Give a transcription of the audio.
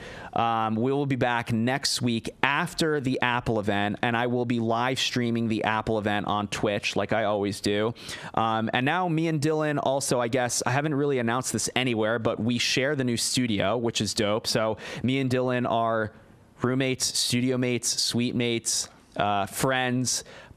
Um, we will be back next week after the Apple event, and I will be live streaming the Apple event on Twitch, like I always do. Um, and now, me and Dylan also, I guess, I haven't really announced this anywhere, but we share the new studio, which is dope. So, me and Dylan are roommates, studio mates, sweet mates, uh, friends,